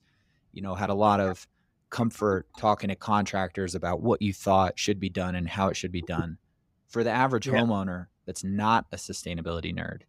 you know, had a lot yeah. of comfort talking to contractors about what you thought should be done and how it should be done. For the average yeah. homeowner that's not a sustainability nerd,